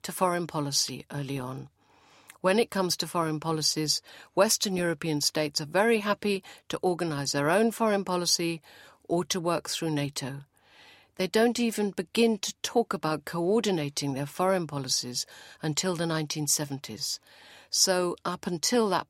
to foreign policy early on. When it comes to foreign policies, Western European states are very happy to organize their own foreign policy or to work through NATO they don't even begin to talk about coordinating their foreign policies until the 1970s so up until that